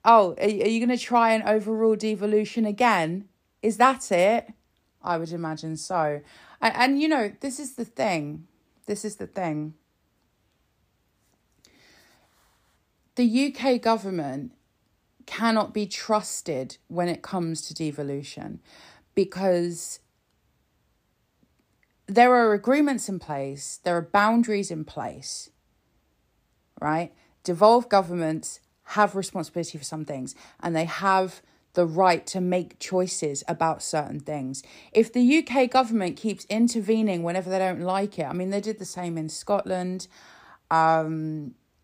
oh are, are you going to try and overrule devolution again is that it i would imagine so and, and you know this is the thing this is the thing the uk government cannot be trusted when it comes to devolution because there are agreements in place there are boundaries in place right devolved governments have responsibility for some things and they have the right to make choices about certain things if the uk government keeps intervening whenever they don't like it i mean they did the same in scotland um